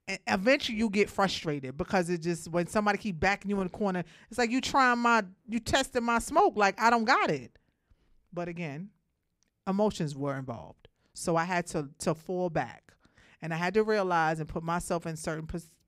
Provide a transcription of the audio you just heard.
And eventually you get frustrated because it just when somebody keep backing you in the corner, it's like you trying my you testing my smoke like I don't got it. But again, emotions were involved. So I had to to fall back and I had to realize and put myself in certain pers-